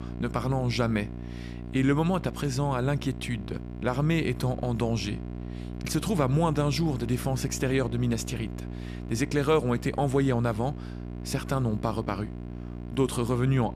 ne parlant jamais. Et le moment est à présent à l'inquiétude, l'armée étant en danger. Il se trouve à moins d'un jour des défenses extérieures de, défense extérieure de Minastirite. Des éclaireurs ont été envoyés en avant, certains n'ont pas reparu. D'autres revenus en